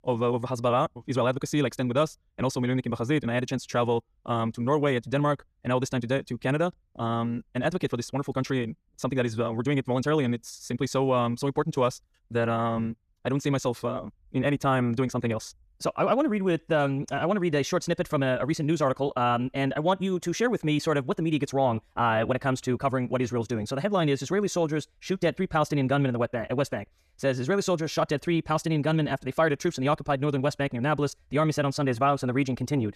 of, uh, of Hasbara, of Israel advocacy, like Stand With Us, and also Milimnik in Bachazit. And I had a chance to travel um, to Norway and to Denmark. And all this time today to Canada, um, an advocate for this wonderful country, and something that is—we're uh, doing it voluntarily—and it's simply so, um, so important to us that um, I don't see myself uh, in any time doing something else. So, I, I, want to read with, um, I want to read a short snippet from a, a recent news article, um, and I want you to share with me sort of what the media gets wrong uh, when it comes to covering what Israel's doing. So, the headline is Israeli soldiers shoot dead three Palestinian gunmen in the West Bank. It says Israeli soldiers shot dead three Palestinian gunmen after they fired at troops in the occupied northern West Bank near Nablus, the army said on Sunday's vows, and the region continued.